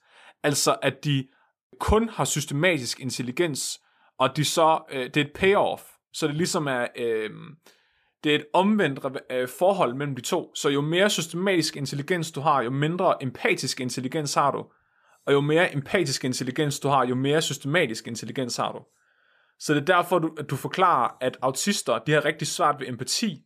Altså at de kun har systematisk intelligens, og de så, øh, det er et payoff. Så det ligesom er, øh, det er et omvendt re- forhold mellem de to. Så jo mere systematisk intelligens du har, jo mindre empatisk intelligens har du. Og jo mere empatisk intelligens du har, jo mere systematisk intelligens har du. Så det er derfor, du, at du forklarer, at autister de har rigtig svært ved empati,